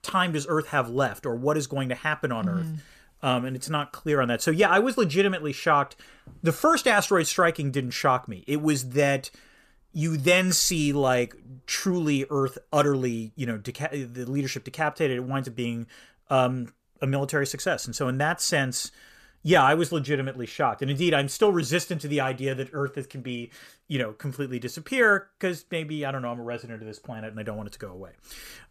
time does Earth have left or what is going to happen on mm-hmm. Earth? Um, and it's not clear on that. So yeah, I was legitimately shocked. The first asteroid striking didn't shock me. It was that you then see like truly Earth utterly you know deca- the leadership decapitated. It winds up being um, a military success, and so in that sense, yeah, I was legitimately shocked. And indeed, I'm still resistant to the idea that Earth can be you know completely disappear because maybe I don't know. I'm a resident of this planet, and I don't want it to go away.